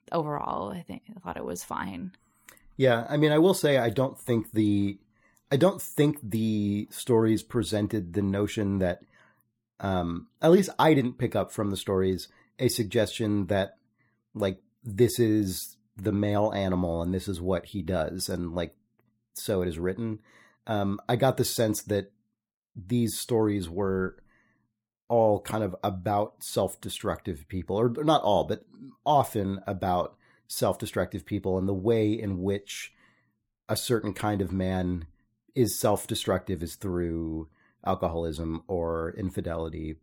overall i think i thought it was fine yeah i mean i will say i don't think the i don't think the stories presented the notion that um at least i didn't pick up from the stories a suggestion that like this is the male animal and this is what he does and like so it is written. Um, I got the sense that these stories were all kind of about self destructive people, or not all, but often about self destructive people, and the way in which a certain kind of man is self destructive is through alcoholism or infidelity,